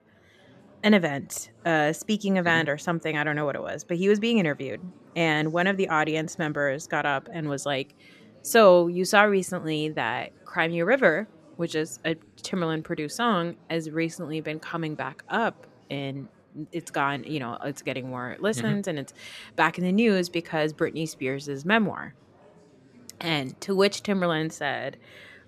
an event, a speaking event or something, I don't know what it was, but he was being interviewed and one of the audience members got up and was like, "So, you saw recently that Crimea River, which is a Timberland produced song, has recently been coming back up in it's gone, you know. It's getting more listens, mm-hmm. and it's back in the news because Britney Spears's memoir, and to which Timberland said,